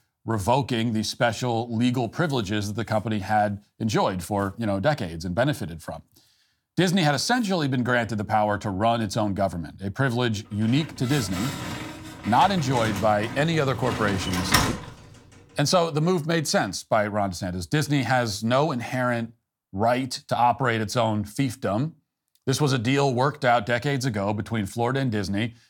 revoking the special legal privileges that the company had enjoyed for, you know, decades and benefited from Disney had essentially been granted the power to run its own government a privilege unique to Disney not enjoyed by any other corporation in the state and so the move made sense by Ron DeSantis. Disney has no inherent right to operate its own fiefdom. This was a deal worked out decades ago between Florida and Disney,